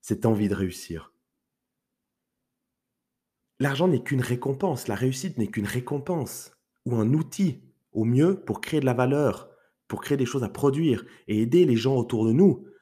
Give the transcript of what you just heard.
cette envie de réussir. L'argent n'est qu'une récompense, la réussite n'est qu'une récompense ou un outil, au mieux, pour créer de la valeur, pour créer des choses à produire, et aider les gens autour de nous